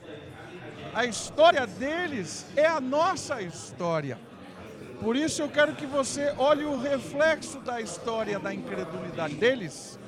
A história deles é a nossa história. Por isso eu quero que você olhe o reflexo da história da incredulidade deles